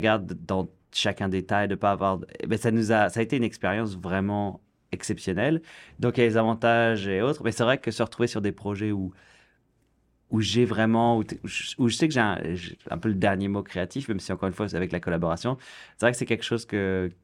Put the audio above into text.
dans chacun détail de ne pas avoir ça nous a ça a été une expérience vraiment exceptionnelle donc il y a les avantages et autres mais c'est vrai que se retrouver sur des projets où où j'ai vraiment où, où, je, où je sais que j'ai un, j'ai un peu le dernier mot créatif même si encore une fois c'est avec la collaboration c'est vrai que c'est quelque chose que